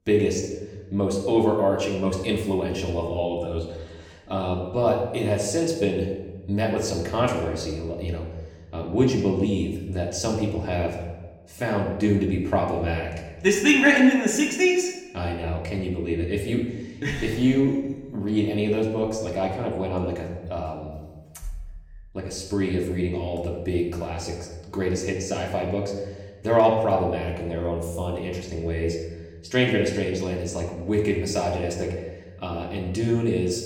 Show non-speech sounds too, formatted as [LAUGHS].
biggest most overarching most influential of all of those uh but it has since been met with some controversy you know, uh, would you believe that some people have found dune to be problematic this thing written in the 60s i know can you believe it if you if you [LAUGHS] read any of those books like i kind of went on like a um like a spree of reading all of the big classic greatest hit sci-fi books they're all problematic in their own fun interesting ways stranger in a strange land is like wicked misogynistic uh, and Dune is,